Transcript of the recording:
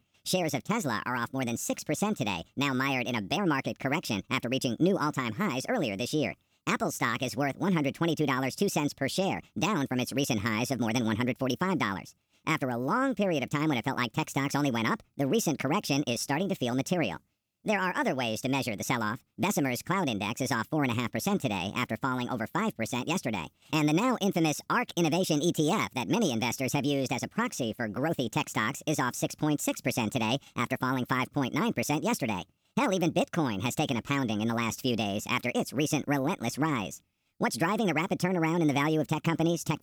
Shares of Tesla are off more than 6% today, now mired in a bear market correction after reaching new all-time highs earlier this year. Apple's stock is worth $122.2 per share, down from its recent highs of more than $145. After a long period of time when it felt like tech stocks only went up, the recent correction is starting to feel material. There are other ways to measure the sell-off Bessemer's cloud index is off 4.5% today after falling over 5% yesterday. And the now infamous ARC Innovation ETF, that many investors have used as a proxy for growthy tech stocks, is off 6.6% today after falling 5.9% yesterday. Hell, even Bitcoin has taken a pounding in the last few days after its recent relentless rise. What's driving the rapid turnaround in the value of tech companies, tech